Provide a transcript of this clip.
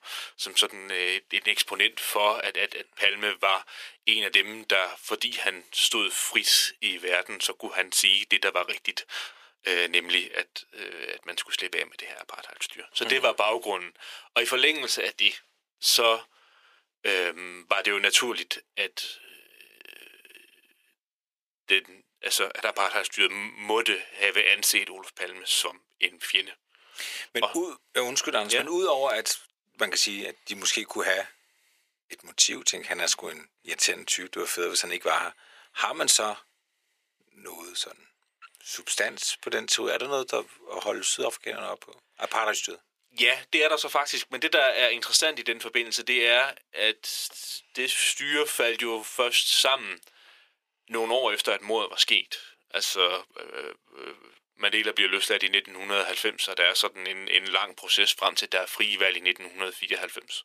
som sådan øh, et eksponent for at, at at Palme var en af dem der fordi han stod fris i verden så kunne han sige det der var rigtigt Øh, nemlig at øh, at man skulle slippe af med det her apartheidstyre. Så det var baggrunden. Og i forlængelse af det, så øh, var det jo naturligt, at, øh, den, altså, at apartheidstyret måtte have anset Olof Palme som en fjende. Men, Og, ud, ja, undskyld, altså, ja. men ud over, at man kan sige, at de måske kunne have et motiv, tænk, han er sgu en jætten ja, type, det var fedt, hvis han ikke var her. Har man så noget sådan? substans på den tid? Er der noget, der at sydafrikanerne op på? Ja, det er der så faktisk. Men det, der er interessant i den forbindelse, det er, at det styre faldt jo først sammen nogle år efter, at mordet var sket. Altså, øh, øh, Mandela bliver løsladt i 1990, og der er sådan en, en lang proces frem til, der er fri valg i 1994.